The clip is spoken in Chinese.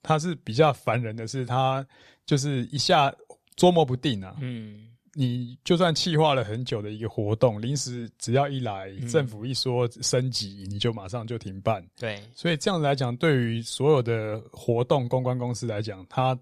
它是比较烦人的是，它就是一下捉摸不定啊。嗯，你就算企划了很久的一个活动，临时只要一来、嗯、政府一说升级，你就马上就停办。对，所以这样子来讲，对于所有的活动公关公司来讲，它